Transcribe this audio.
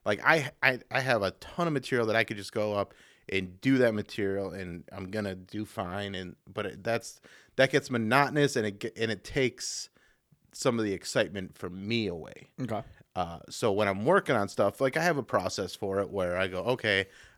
like I, I i have a ton of material that i could just go up and do that material and i'm gonna do fine and but it, that's that gets monotonous and it and it takes some of the excitement for me away okay uh so, when I'm working on stuff, like I have a process for it where I go, okay,